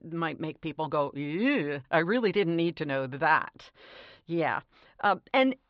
might make people go, I really didn't need to know that. Yeah. Uh, and